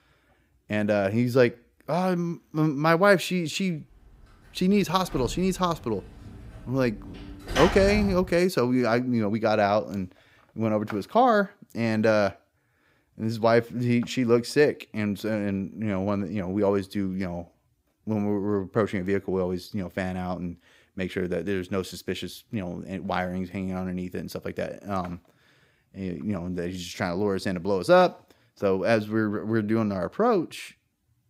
And, uh, he's like, oh, my wife, she, she, she needs hospital. She needs hospital. I'm like, okay. Okay. So we, I, you know, we got out and went over to his car and, uh, his wife, he, she looks sick. And, and, you know, that you know, we always do, you know, when we're approaching a vehicle, we always, you know, fan out and make sure that there's no suspicious, you know, wirings hanging underneath it and stuff like that. Um, you know, and that he's just trying to lure us in to blow us up. So as we're we're doing our approach,